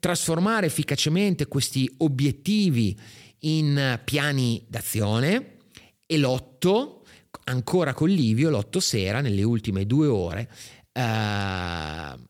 trasformare efficacemente questi obiettivi in piani d'azione e l'8 ancora con Livio l'8 sera nelle ultime due ore, uh,